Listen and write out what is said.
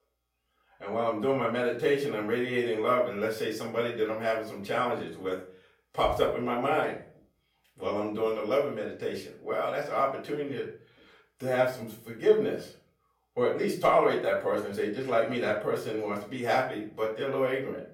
and while I'm doing my meditation, I'm radiating love. And let's say somebody that I'm having some challenges with pops up in my mind while I'm doing the loving meditation. Well, that's an opportunity to have some forgiveness or at least tolerate that person and say, just like me, that person wants to be happy, but they're a little ignorant.